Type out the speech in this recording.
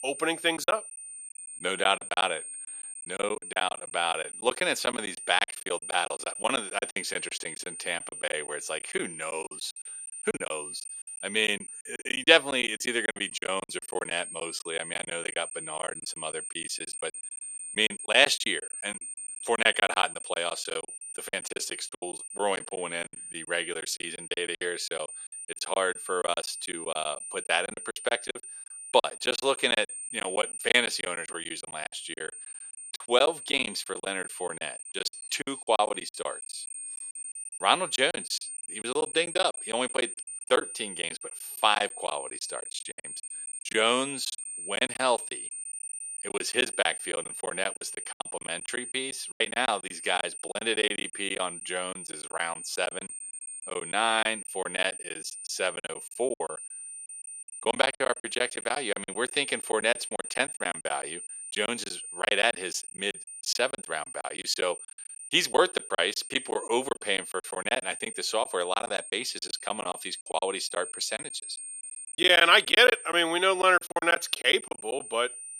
opening things up. No doubt about it. No doubt about it. Looking at some of these backfield battles, one of the I think is interesting is in Tampa Bay where it's like who knows, who knows. I mean, it, it definitely it's either going to be Jones or Fournette mostly. I mean, I know they got Bernard and some other pieces, but I mean last year and. Fournette got hot in the playoffs, so the Fantastics tools we're only pulling in the regular season data here, so it's hard for us to uh, put that into perspective. But just looking at you know what fantasy owners were using last year, twelve games for Leonard Fournette, just two quality starts. Ronald Jones, he was a little dinged up; he only played thirteen games, but five quality starts. James Jones, when healthy. It was his backfield and Fournette was the complementary piece. Right now, these guys blended ADP on Jones is round 709. Fournette is 704. Going back to our projected value, I mean, we're thinking Fournette's more 10th round value. Jones is right at his mid seventh round value. So he's worth the price. People are overpaying for Fournette. And I think the software, a lot of that basis is coming off these quality start percentages. Yeah. And I get it. I mean, we know Leonard Fournette's capable, but